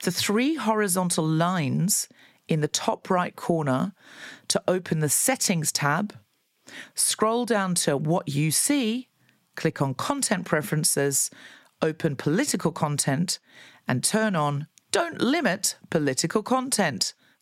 the three horizontal lines in the top right corner to open the settings tab, scroll down to what you see. Click on content preferences, open political content, and turn on don't limit political content.